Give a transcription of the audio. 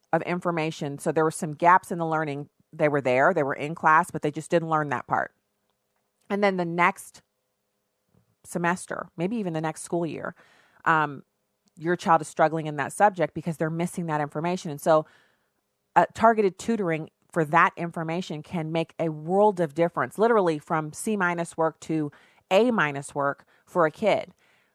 of information so there were some gaps in the learning they were there they were in class but they just didn't learn that part and then the next semester maybe even the next school year um, your child is struggling in that subject because they're missing that information and so uh, targeted tutoring for that information can make a world of difference literally from c minus work to a minus work for a kid